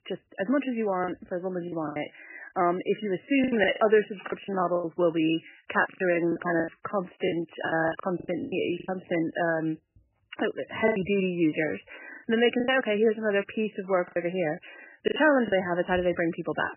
just as much as you want for as long as you want it um, if you assume that other subscription models will be capturing the kind of constant uh, constant constant um, heavy duty users and then they can say okay here's another piece of work over here the challenge they have is how do they bring people